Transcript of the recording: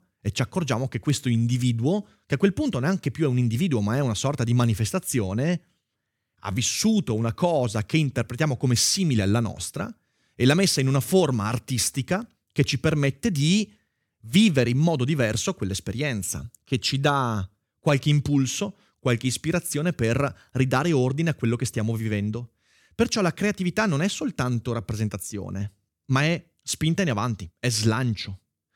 e ci accorgiamo che questo individuo, che a quel punto neanche più è un individuo, ma è una sorta di manifestazione, ha vissuto una cosa che interpretiamo come simile alla nostra, e l'ha messa in una forma artistica che ci permette di vivere in modo diverso quell'esperienza, che ci dà qualche impulso, qualche ispirazione per ridare ordine a quello che stiamo vivendo. Perciò la creatività non è soltanto rappresentazione, ma è spinta in avanti, è slancio.